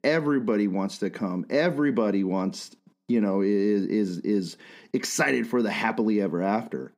everybody wants to come everybody wants you know is, is is excited for the happily ever after